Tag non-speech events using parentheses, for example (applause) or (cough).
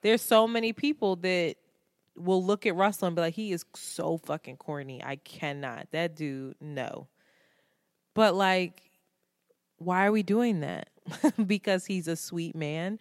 there's so many people that will look at russell and be like he is so fucking corny i cannot that dude no but like why are we doing that (laughs) because he's a sweet man